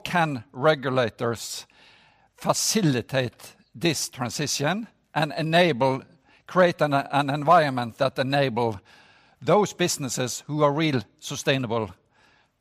can regulators facilitate this transition and enable, create an, an environment that enables those businesses who are real sustainable?